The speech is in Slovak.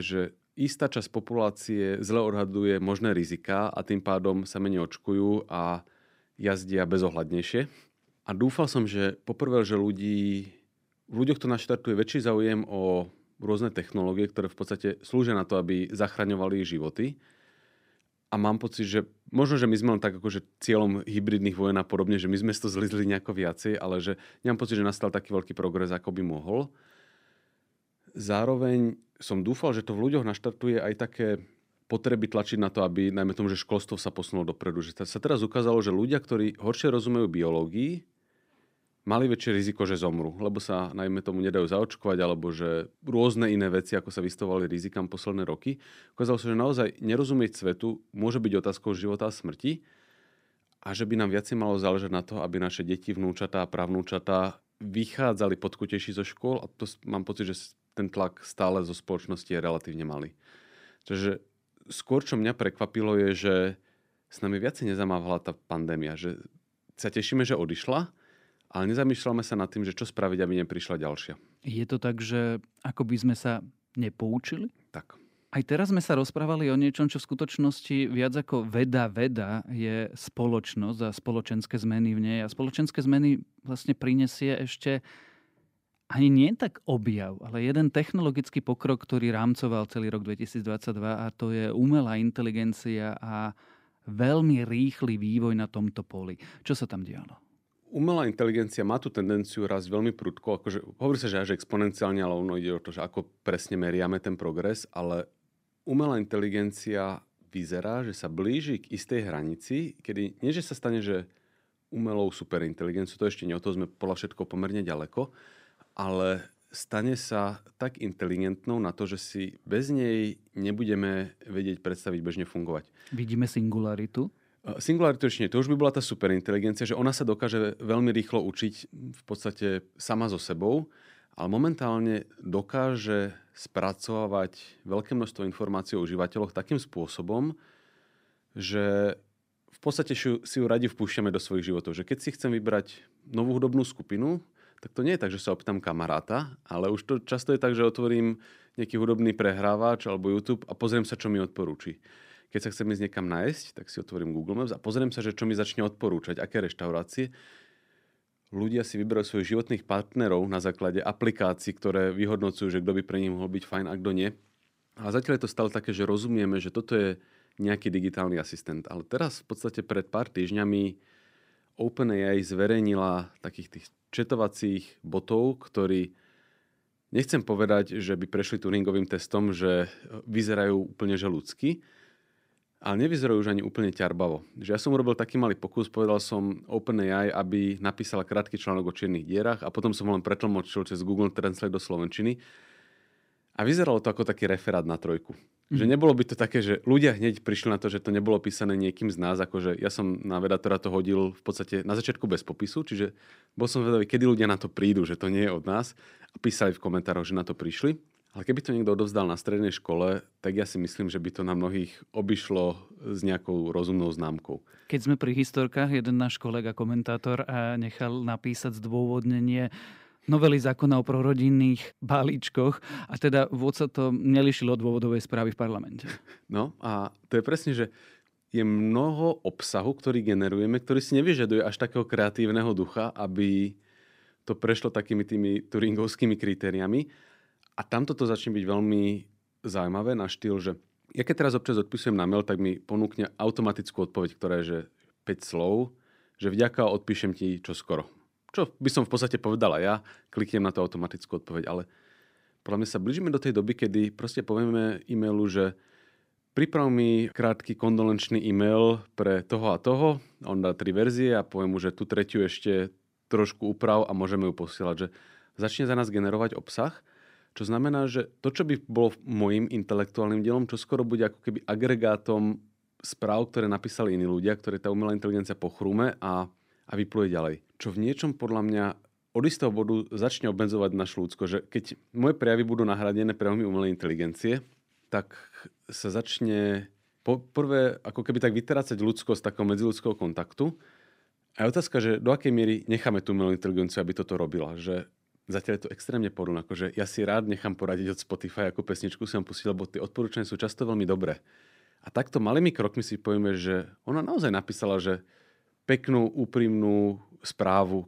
že istá časť populácie zle odhaduje možné rizika a tým pádom sa menej očkujú a jazdia bezohľadnejšie. A dúfal som, že poprvé, že ľudí, v ľuďoch to naštartuje väčší záujem o rôzne technológie, ktoré v podstate slúžia na to, aby zachraňovali ich životy a mám pocit, že možno, že my sme len tak ako, že cieľom hybridných vojen a podobne, že my sme si to zlizli nejako viacej, ale že nemám pocit, že nastal taký veľký progres, ako by mohol. Zároveň som dúfal, že to v ľuďoch naštartuje aj také potreby tlačiť na to, aby najmä tomu, že školstvo sa posunulo dopredu. Že sa teraz ukázalo, že ľudia, ktorí horšie rozumejú biológii, mali väčšie riziko, že zomru, lebo sa najmä tomu nedajú zaočkovať, alebo že rôzne iné veci, ako sa vystovali rizikám posledné roky. Ukázalo sa, že naozaj nerozumieť svetu môže byť otázkou života a smrti a že by nám viac malo záležať na to, aby naše deti, vnúčatá a pravnúčatá vychádzali podkutejší zo škôl a to mám pocit, že ten tlak stále zo spoločnosti je relatívne malý. Takže skôr, čo mňa prekvapilo, je, že s nami viacej nezamávala tá pandémia, že sa tešíme, že odišla, ale nezamýšľame sa nad tým, že čo spraviť, aby neprišla ďalšia. Je to tak, že ako by sme sa nepoučili? Tak. Aj teraz sme sa rozprávali o niečom, čo v skutočnosti viac ako veda veda je spoločnosť a spoločenské zmeny v nej. A spoločenské zmeny vlastne prinesie ešte ani nie tak objav, ale jeden technologický pokrok, ktorý rámcoval celý rok 2022 a to je umelá inteligencia a veľmi rýchly vývoj na tomto poli. Čo sa tam dialo? Umelá inteligencia má tú tendenciu rásť veľmi prudko. Akože, hovorí sa, že exponenciálne, ale ono ide o to, že ako presne meriame ten progres, ale umelá inteligencia vyzerá, že sa blíži k istej hranici, kedy nie, že sa stane, že umelou superinteligenciu, to ešte nie, o to sme podľa všetko pomerne ďaleko, ale stane sa tak inteligentnou na to, že si bez nej nebudeme vedieť predstaviť bežne fungovať. Vidíme singularitu? Singularity to už by bola tá superinteligencia, že ona sa dokáže veľmi rýchlo učiť v podstate sama so sebou, ale momentálne dokáže spracovávať veľké množstvo informácií o užívateľoch takým spôsobom, že v podstate si ju radi vpúšťame do svojich životov. Že keď si chcem vybrať novú hudobnú skupinu, tak to nie je tak, že sa opýtam kamaráta, ale už to často je tak, že otvorím nejaký hudobný prehrávač alebo YouTube a pozriem sa, čo mi odporúči keď sa chcem ísť niekam nájsť, tak si otvorím Google Maps a pozriem sa, čo mi začne odporúčať, aké reštaurácie. Ľudia si vyberajú svojich životných partnerov na základe aplikácií, ktoré vyhodnocujú, že kto by pre nich mohol byť fajn a kto nie. A zatiaľ je to stále také, že rozumieme, že toto je nejaký digitálny asistent. Ale teraz v podstate pred pár týždňami OpenAI zverejnila takých tých četovacích botov, ktorí nechcem povedať, že by prešli turingovým testom, že vyzerajú úplne že ľudsky. Ale nevyzerajú už ani úplne ťarbavo. Ja som urobil taký malý pokus, povedal som OpenAI, aby napísal krátky článok o čiernych dierach a potom som len pretlmočil cez Google Translate do Slovenčiny. A vyzeralo to ako taký referát na trojku. Že nebolo by to také, že ľudia hneď prišli na to, že to nebolo písané niekým z nás. Akože ja som na Vedatora to hodil v podstate na začiatku bez popisu, čiže bol som vedavý, kedy ľudia na to prídu, že to nie je od nás. A písali v komentároch, že na to prišli. Ale keby to niekto odovzdal na strednej škole, tak ja si myslím, že by to na mnohých obišlo s nejakou rozumnou známkou. Keď sme pri Historkách, jeden náš kolega komentátor nechal napísať zdôvodnenie novely zákona o prorodinných balíčkoch a teda vôbec to nelišilo od dôvodovej správy v parlamente. No a to je presne, že je mnoho obsahu, ktorý generujeme, ktorý si nevyžaduje až takého kreatívneho ducha, aby to prešlo takými tými turingovskými kritériami. A tamto to začne byť veľmi zaujímavé na štýl, že ja keď teraz občas odpisujem na mail, tak mi ponúkne automatickú odpoveď, ktorá je, že 5 slov, že vďaka odpíšem ti čo skoro. Čo by som v podstate povedala ja, kliknem na tú automatickú odpoveď, ale podľa mňa sa blížime do tej doby, kedy proste povieme e-mailu, že priprav mi krátky kondolenčný e-mail pre toho a toho, on dá tri verzie a poviem mu, že tu tretiu ešte trošku uprav a môžeme ju posielať, že začne za nás generovať obsah, čo znamená, že to, čo by bolo môjim intelektuálnym dielom, čo skoro bude ako keby agregátom správ, ktoré napísali iní ľudia, ktoré tá umelá inteligencia pochrúme a, a vypluje ďalej. Čo v niečom podľa mňa od istého bodu začne obmedzovať naš ľudsko, že keď moje prejavy budú nahradené prejavmi umelej inteligencie, tak sa začne poprvé ako keby tak vytrácať ľudskosť z takého medziludského kontaktu. A je otázka, že do akej miery necháme tú umelú inteligenciu, aby toto robila. Že zatiaľ je to extrémne porun. Akože ja si rád nechám poradiť od Spotify, ako pesničku si vám pustil, lebo tie odporúčania sú často veľmi dobré. A takto malými krokmi si povieme, že ona naozaj napísala, že peknú, úprimnú správu